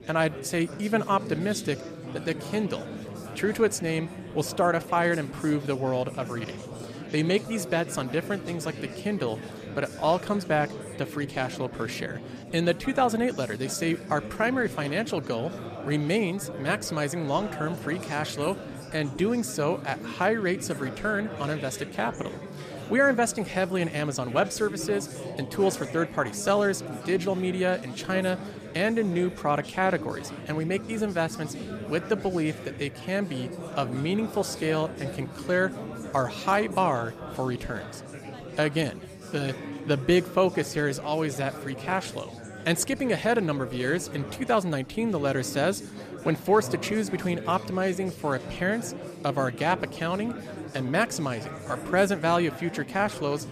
and I'd say even optimistic, that the Kindle, true to its name, Will start a fire and improve the world of reading. They make these bets on different things like the Kindle, but it all comes back to free cash flow per share. In the 2008 letter, they say our primary financial goal remains maximizing long-term free cash flow and doing so at high rates of return on invested capital. We are investing heavily in Amazon Web Services and tools for third-party sellers, in digital media in China, and in new product categories. And we make these investments with the belief that they can be of meaningful scale and can clear our high bar for returns. Again, the the big focus here is always that free cash flow. And skipping ahead a number of years, in 2019 the letter says when forced to choose between optimizing for appearance of our gap accounting and maximizing our present value of future cash flows,